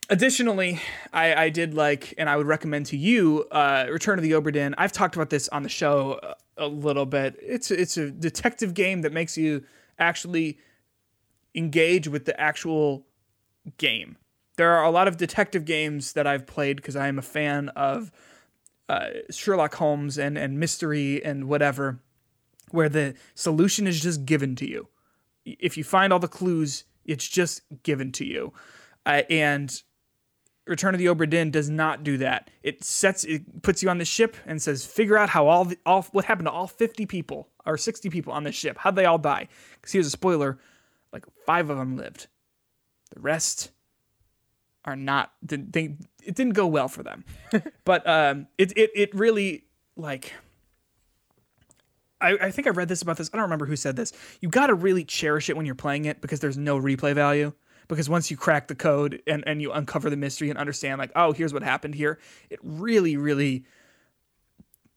additionally, I I did like and I would recommend to you uh, Return of the Oberdin. I've talked about this on the show a, a little bit. It's a, it's a detective game that makes you actually. Engage with the actual game. There are a lot of detective games that I've played because I am a fan of uh, Sherlock Holmes and and mystery and whatever, where the solution is just given to you. If you find all the clues, it's just given to you. Uh, and Return of the Obra Dinn does not do that. It sets, it puts you on the ship and says, figure out how all the all what happened to all fifty people or sixty people on this ship. How'd they all die? Because here's a spoiler. Like five of them lived. The rest are not. They, it didn't go well for them. but um, it, it it really, like. I, I think I read this about this. I don't remember who said this. you got to really cherish it when you're playing it because there's no replay value. Because once you crack the code and, and you uncover the mystery and understand, like, oh, here's what happened here, it really, really.